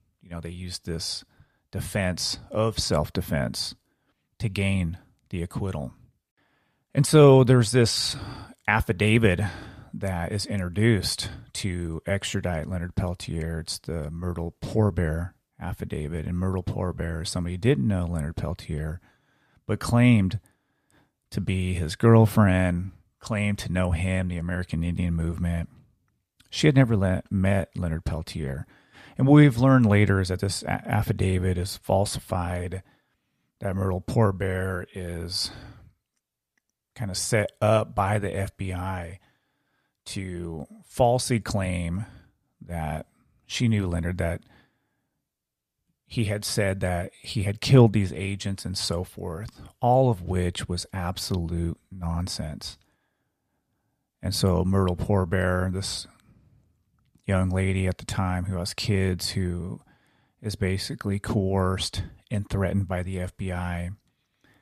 you know, they used this defense of self-defense to gain the acquittal. And so there's this affidavit that is introduced to extradite Leonard Peltier. It's the Myrtle Poor Bear affidavit, and Myrtle Poorbear, somebody who didn't know Leonard Peltier, but claimed to be his girlfriend, claimed to know him, the American Indian movement. She had never le- met Leonard Peltier. And what we've learned later is that this a- affidavit is falsified, that Myrtle Poor Bear is kind of set up by the FBI to falsely claim that she knew Leonard, that he had said that he had killed these agents and so forth, all of which was absolute nonsense. And so Myrtle Porbear, this young lady at the time who has kids, who is basically coerced and threatened by the FBI.